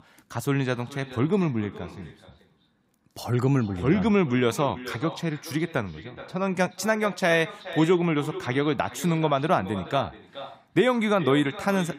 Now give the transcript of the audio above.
가솔린 자동차에 벌금을 물릴 가능성이 높습니다. 벌금을 물려. 벌금을 물려서 가격 차이를 줄이겠다는 거죠. 친환경 친환경차에 보조금을 줘서 가격을 낮추는 것만으로 안 되니까. 내연기관 너희를 타는